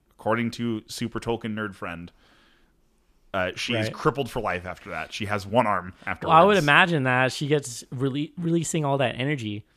according to super token nerd friend uh, she's right. crippled for life after that she has one arm after all well, i would imagine that she gets rele- releasing all that energy